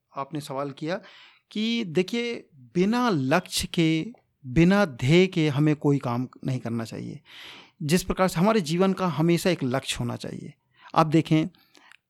आपने सवाल किया कि देखिए बिना लक्ष्य के बिना ध्येय के हमें कोई काम नहीं करना चाहिए जिस प्रकार से हमारे जीवन का हमेशा एक लक्ष्य होना चाहिए अब देखें